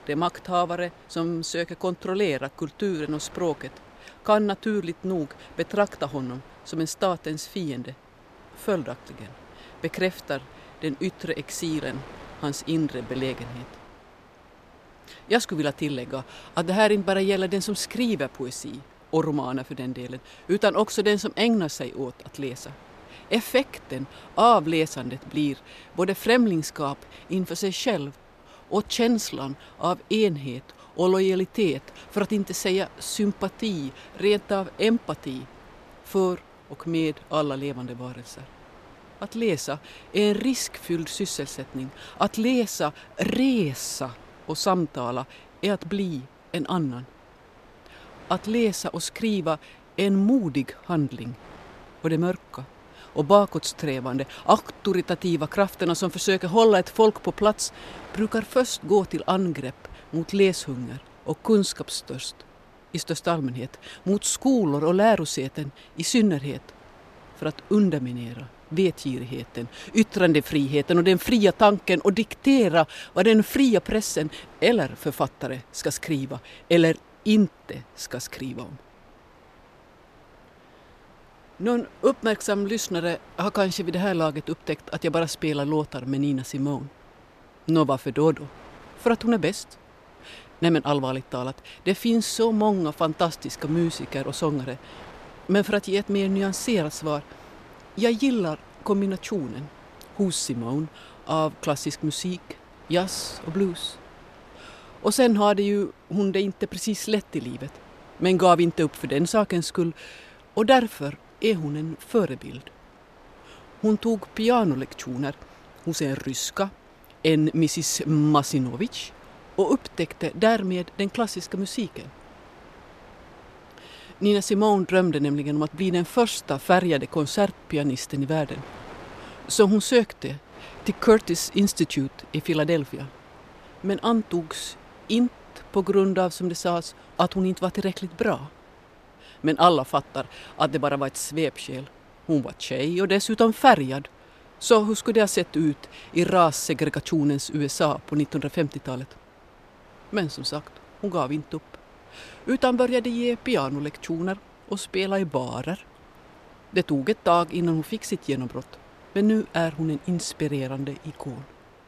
De makthavare som söker kontrollera kulturen och språket kan naturligt nog betrakta honom som en statens fiende följdaktligen bekräftar den yttre exilen hans inre belägenhet. Jag skulle vilja tillägga att det här inte bara gäller den som skriver poesi och romaner för den delen, utan också den som ägnar sig åt att läsa. Effekten av läsandet blir både främlingskap inför sig själv och känslan av enhet och lojalitet, för att inte säga sympati, rent av empati, för och med alla levande varelser. Att läsa är en riskfylld sysselsättning. Att läsa, resa och samtala är att bli en annan. Att läsa och skriva är en modig handling. Och det mörka och bakåtsträvande, auktoritativa krafterna som försöker hålla ett folk på plats brukar först gå till angrepp mot läshunger och kunskapstörst i största allmänhet, mot skolor och lärosäten i synnerhet för att underminera vetgirigheten, yttrandefriheten och den fria tanken och diktera vad den fria pressen eller författare ska skriva eller inte ska skriva om. Någon uppmärksam lyssnare har kanske vid det här laget upptäckt att jag bara spelar låtar med Nina Simone. Nå, no, varför då, då? För att hon är bäst. Nej men allvarligt talat, det finns så många fantastiska musiker och sångare. Men för att ge ett mer nyanserat svar, jag gillar kombinationen hos Simone av klassisk musik, jazz och blues. Och sen hade ju hon det inte precis lätt i livet, men gav inte upp för den sakens skull. Och därför är hon en förebild. Hon tog pianolektioner hos en ryska, en mrs Masinovic och upptäckte därmed den klassiska musiken. Nina Simone drömde nämligen om att bli den första färgade konsertpianisten i världen. Så hon sökte till Curtis Institute i Philadelphia men antogs inte på grund av, som det sades, att hon inte var tillräckligt bra. Men alla fattar att det bara var ett svepskäl. Hon var tjej och dessutom färgad. Så hur skulle det ha sett ut i rassegregationens USA på 1950-talet? Men som sagt, hon gav inte upp utan började ge pianolektioner och spela i barer. Det tog ett tag innan hon fick sitt genombrott men nu är hon en inspirerande ikon.